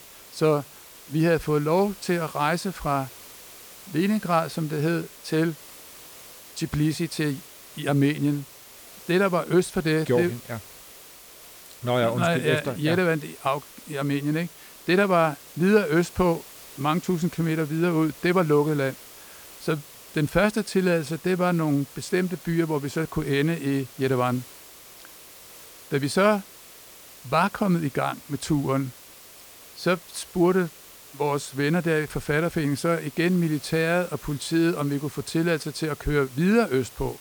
Så vi havde fået lov til at rejse fra Leningrad, som det hed til. Tbilisi til i Armenien. Det, der var øst for det... Georgien, ja. Nå, jeg, nej, efter, Jettevan, ja. i Armenien, ikke? Det, der var videre øst på, mange tusind kilometer videre ud, det var lukket land. Så den første tilladelse, det var nogle bestemte byer, hvor vi så kunne ende i Jettevand. Da vi så var kommet i gang med turen, så spurgte vores venner der i forfatterforeningen, så igen militæret og politiet, om vi kunne få tilladelse til at køre videre østpå.